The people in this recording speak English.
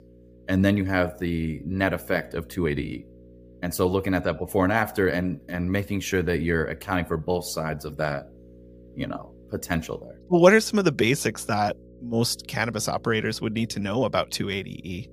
And then you have the net effect of 280E. And so looking at that before and after and and making sure that you're accounting for both sides of that, you know, potential there. Well what are some of the basics that most cannabis operators would need to know about 280E?